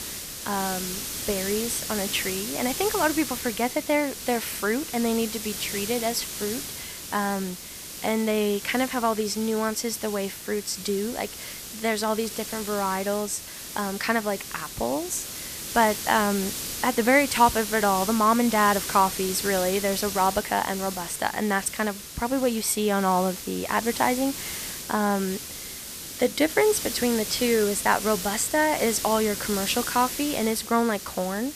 um berries on a tree, and I think a lot of people forget that they're they're fruit and they need to be treated as fruit. Um, and they kind of have all these nuances the way fruits do, like, there's all these different varietals, um, kind of like apples, but um. At the very top of it all, the mom and dad of coffees, really, there's Arabica and Robusta. And that's kind of probably what you see on all of the advertising. Um, The difference between the two is that Robusta is all your commercial coffee and it's grown like corn.